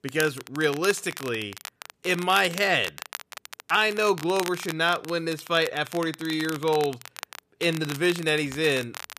Because realistically, in my head, I know Glover should not win this fight at 43 years old in the division that he's in